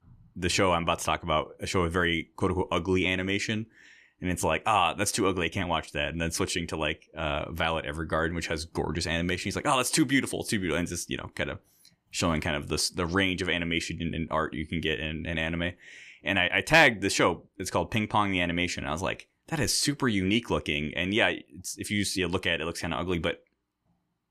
the show I'm about to talk about, a show with very quote unquote ugly animation. And it's like, ah, that's too ugly. I can't watch that. And then switching to like uh, Violet Evergarden, which has gorgeous animation. He's like, oh, that's too beautiful. It's too beautiful. And just, you know, kind of showing kind of the, the range of animation and, and art you can get in and anime. And I, I tagged the show. It's called Ping Pong the Animation. And I was like, that is super unique looking, and yeah, it's, if you see a look at, it it looks kind of ugly. But